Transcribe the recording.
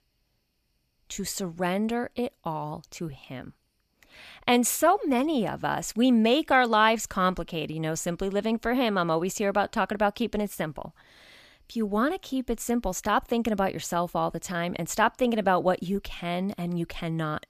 to surrender it all to Him. And so many of us, we make our lives complicated, you know, simply living for Him. I'm always here about talking about keeping it simple. If you want to keep it simple, stop thinking about yourself all the time and stop thinking about what you can and you cannot